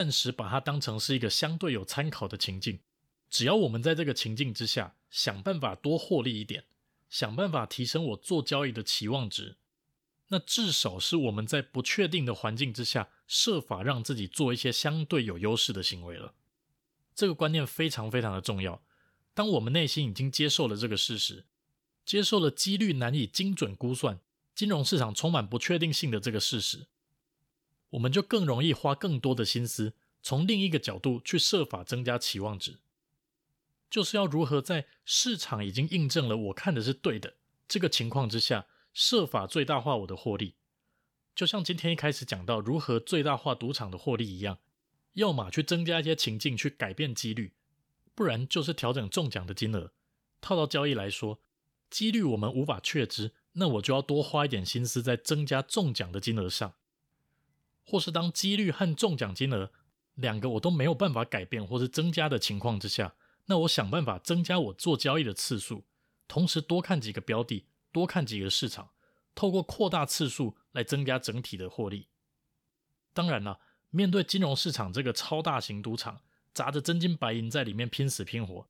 时把它当成是一个相对有参考的情境。只要我们在这个情境之下，想办法多获利一点，想办法提升我做交易的期望值，那至少是我们在不确定的环境之下，设法让自己做一些相对有优势的行为了。这个观念非常非常的重要。当我们内心已经接受了这个事实。接受了几率难以精准估算、金融市场充满不确定性的这个事实，我们就更容易花更多的心思，从另一个角度去设法增加期望值，就是要如何在市场已经印证了我看的是对的这个情况之下，设法最大化我的获利。就像今天一开始讲到如何最大化赌场的获利一样，要么去增加一些情境去改变几率，不然就是调整中奖的金额。套到交易来说。几率我们无法确知，那我就要多花一点心思在增加中奖的金额上，或是当几率和中奖金额两个我都没有办法改变或是增加的情况之下，那我想办法增加我做交易的次数，同时多看几个标的，多看几个市场，透过扩大次数来增加整体的获利。当然了，面对金融市场这个超大型赌场，砸着真金白银在里面拼死拼活